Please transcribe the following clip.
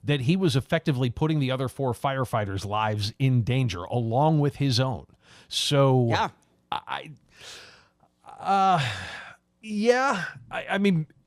that he was effectively putting the other four firefighters' lives in danger along with his own. So yeah, I, uh, yeah, I, I mean,